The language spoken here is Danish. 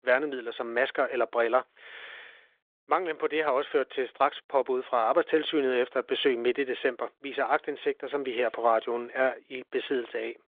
værnemidler som masker eller briller. Manglen på det har også ført til straks påbud fra Arbejdstilsynet efter besøg midt i december, viser agtindsigter, som vi her på radioen er i besiddelse af.